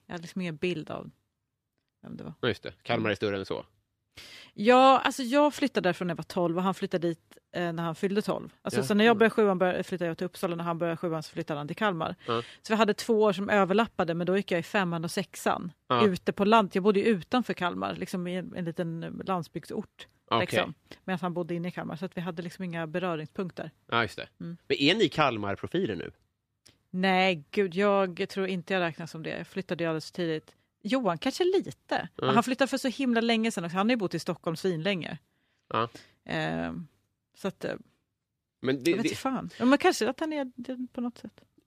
jag hade liksom ingen bild av vem det var. Just det. Kalmar är större mm. än så. Ja, alltså, jag flyttade därifrån när jag var tolv och han flyttade dit eh, när han fyllde tolv. Alltså, yeah. sen när jag började sjuan flyttade jag till Uppsala, när han började sjuan så flyttade han till Kalmar. Uh-huh. Så vi hade två år som överlappade, men då gick jag i femman och sexan. Uh-huh. Ute på landet, jag bodde ju utanför Kalmar, liksom i en, en liten landsbygdsort. Okay. Liksom, men han bodde inne i Kalmar. Så att vi hade liksom inga beröringspunkter. Ah, just det. Mm. Men är ni Kalmar-profiler nu? Nej, gud, jag tror inte jag räknas som det. Jag flyttade ju alldeles för tidigt. Johan, kanske lite. Mm. Han flyttade för så himla länge sedan. Också. Han har ju bott i Stockholm svinlänge. Mm. Eh, så att... Men det, jag vet inte det... fan. Men kanske att han är på något sätt.